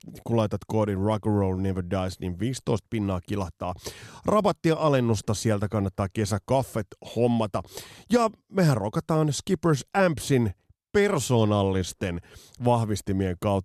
Kun laitat koodin Rock and roll, Never Dies, niin 15 pinnaa kilahtaa. Rabattia alennusta, sieltä kannattaa kesäkaffet hommata. Ja mehän rokataan skip Papers Ampsin persoonallisten vahvistimien